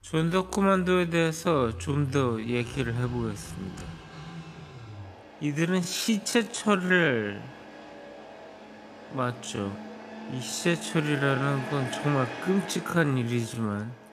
존더코만도에 대해서 좀더 얘기를 해보겠습니다. 이들은 시체 처리를 맞죠. 이 시체 처리라는 건 정말 끔찍한 일이지만